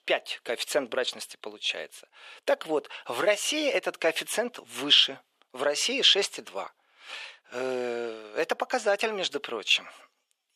5 коэффициент брачности получается. Так вот, в России этот коэффициент выше. В России 6,2. Это показатель, между прочим.